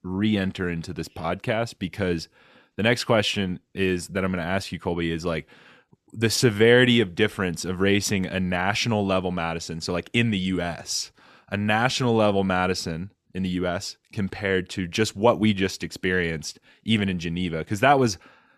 re-enter into this podcast because. The next question is that I'm going to ask you, Colby, is like the severity of difference of racing a national level Madison, so like in the U.S., a national level Madison in the U.S. compared to just what we just experienced, even in Geneva, because that was,